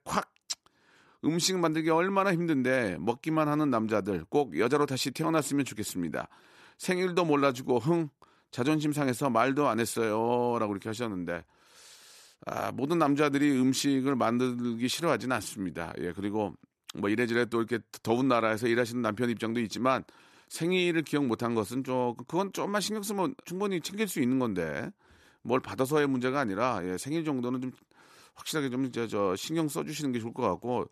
콱 음식 만들기 얼마나 힘든데 먹기만 하는 남자들 꼭 여자로 다시 태어났으면 좋겠습니다. 생일도 몰라주고 흥 자존심 상해서 말도 안 했어요. 라고 이렇게 하셨는데. 아, 모든 남자들이 음식을 만들기 싫어하지는 않습니다. 예, 그리고, 뭐, 이래저래 또 이렇게 더운 나라에서 일하시는 남편 입장도 있지만, 생일을 기억 못한 것은 좀, 그건 조금만 신경쓰면 충분히 챙길 수 있는 건데, 뭘 받아서의 문제가 아니라, 예, 생일 정도는 좀 확실하게 좀, 저, 저, 신경 써주시는 게 좋을 것 같고,